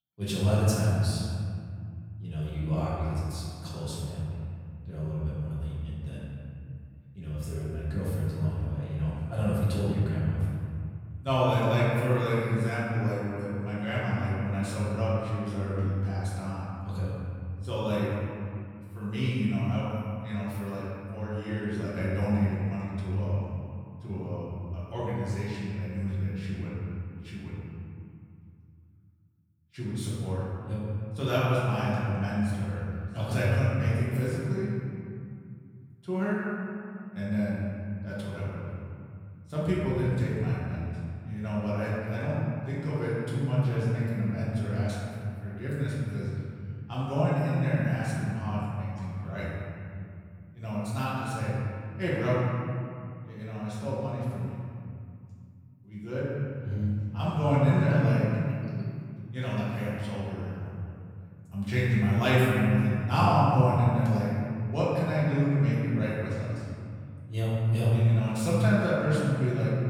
which a lot of times, you know you are because it's close family and they're a little bit more lenient than you know if there would have been girlfriends along the way you know i don't know if you told your grandma if you no like like for like example like with my grandma like when i sobered up she was already passed on okay so like for me you know i you know for like 4 years like i donated money to a to a, a organization that i knew that she would she would she would support yep so that was my like amends to her because okay. i couldn't make it physically to her and then that's what i would do some people didn't take my amends you know but i i don't think of it too much as making amends or asking for forgiveness because i'm going in there and asking them how i can make things right mm-hmm. you know it's not just say hey bro you, you know i stole money from you we good mm-hmm. i'm going in there like you know like hey i'm sober and i'm good and I, i'm changing my life and everything now yeah. i'm going in there like what can i do to make it right with us yeah yeah you, you know and sometimes that person will be like